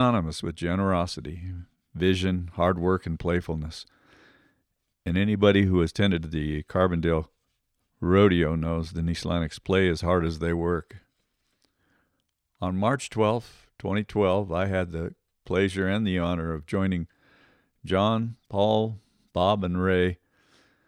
with generosity vision hard work and playfulness. and anybody who has tended the carbondale rodeo knows the nislanics play as hard as they work on march twelfth twenty twelve i had the pleasure and the honor of joining john paul bob and ray